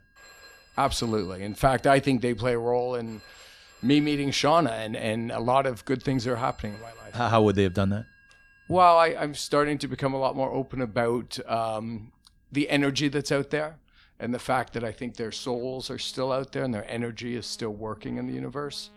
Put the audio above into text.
absolutely in fact i think they play a role in me meeting shauna and, and a lot of good things are happening in my life how would they have done that well I, i'm starting to become a lot more open about um, the energy that's out there and the fact that i think their souls are still out there and their energy is still working in the universe